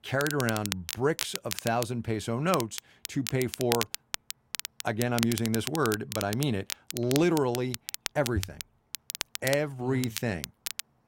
carried around bricks of thousand peso notes to pay for again, I'm using this word, but I mean it, literally everything. Everything. Mm